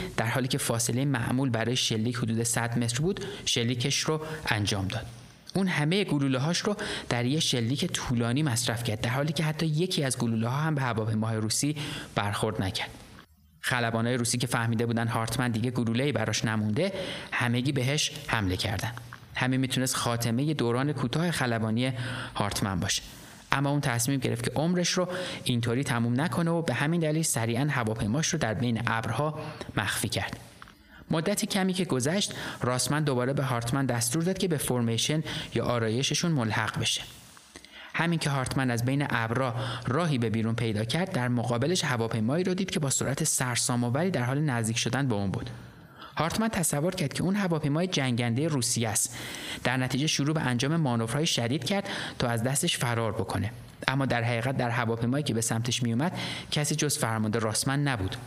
در حالی که فاصله معمول برای شلیک حدود 100 متر بود شلیکش رو انجام داد اون همه گلوله هاش رو در یه شلیک طولانی مصرف کرد در حالی که حتی یکی از گلوله ها هم به هواپیماهای روسی برخورد نکرد خلبانای روسی که فهمیده بودن هارتمن دیگه ای براش نمونده همگی بهش حمله کردند همین میتونست خاتمه ی دوران کوتاه خلبانی هارتمن باشه اما اون تصمیم گرفت که عمرش رو اینطوری تموم نکنه و به همین دلیل سریعا هواپیماش رو در بین ابرها مخفی کرد مدتی کمی که گذشت راسمن دوباره به هارتمن دستور داد که به فورمیشن یا آرایششون ملحق بشه همین که هارتمن از بین ابرا راهی به بیرون پیدا کرد در مقابلش هواپیمایی را دید که با سرعت سرسام‌آوری در حال نزدیک شدن به اون بود هارتمن تصور کرد که اون هواپیمای جنگنده روسیه است در نتیجه شروع به انجام مانورهای شدید کرد تا از دستش فرار بکنه اما در حقیقت در هواپیمایی که به سمتش می اومد، کسی جز فرمانده راسمن نبود